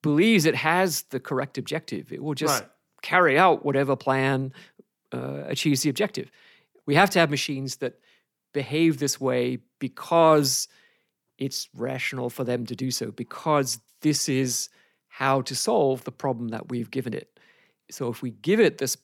believes it has the correct objective. It will just right. carry out whatever plan uh, achieves the objective. We have to have machines that. Behave this way because it's rational for them to do so. Because this is how to solve the problem that we've given it. So if we give it this